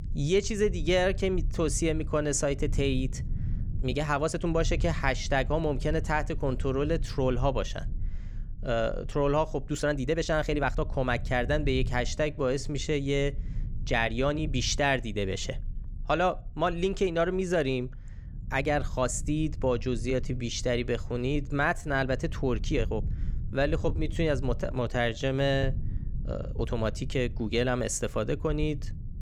یه چیز دیگر که توصیه میکنه سایت تیت میگه حواستون باشه که هشتگ ها ممکنه تحت کنترل ترول ها باشن ترول ها خب دوست دارن دیده بشن خیلی وقتا کمک کردن به یک هشتگ باعث میشه یه جریانی بیشتر دیده بشه حالا ما لینک اینا رو میذاریم اگر خواستید با جزئیات بیشتری بخونید متن البته ترکیه خب ولی خب میتونید از مت... مترجم اتوماتیک گوگل هم استفاده کنید